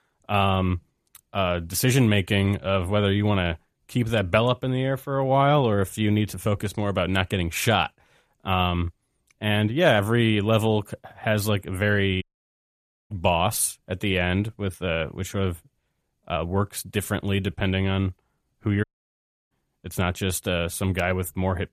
um uh, decision making of whether you want to keep that bell up in the air for a while, or if you need to focus more about not getting shot. Um, and yeah, every level has like a very, unique boss at the end, with uh, which sort of uh, works differently depending on who you are It's not just uh, some guy with more hit